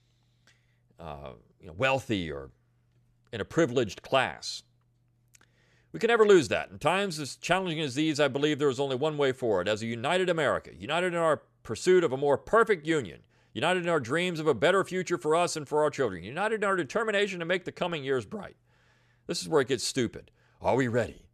you know, wealthy or in a privileged class. We can never lose that. In times as challenging as these, I believe there is only one way forward. As a united America, united in our pursuit of a more perfect union, united in our dreams of a better future for us and for our children, united in our determination to make the coming years bright this is where it gets stupid. are we ready?